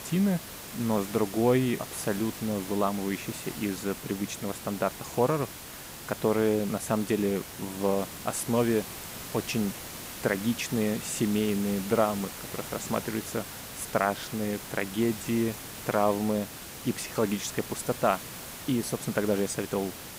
но с другой абсолютно выламывающиеся из привычного стандарта хорроров, которые, на самом деле, в основе очень трагичные семейные драмы, в которых рассматриваются страшные трагедии, травмы и психологическая пустота. И, собственно, тогда же я советовал